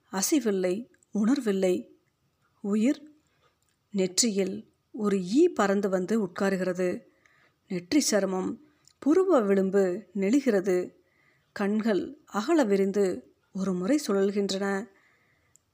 அசைவில்லை உணர்வில்லை உயிர் நெற்றியில் ஒரு ஈ பறந்து வந்து உட்காருகிறது நெற்றி சர்மம் புருவ விளிம்பு நெழுகிறது கண்கள் அகல விரிந்து ஒரு முறை சுழல்கின்றன